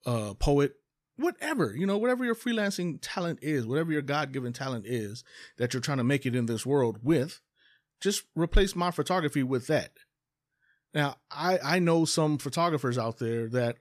uh, poet, whatever, you know, whatever your freelancing talent is, whatever your God given talent is that you're trying to make it in this world with, just replace my photography with that. Now I, I know some photographers out there that